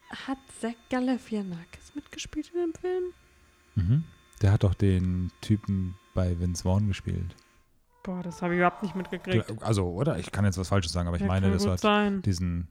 hat Zack Galafianakis mitgespielt in dem Film? Mhm. Der hat doch den Typen bei Vince Vaughn gespielt. Boah, das habe ich überhaupt nicht mitgekriegt. Also, oder? Ich kann jetzt was Falsches sagen, aber der ich meine, das war sein. diesen,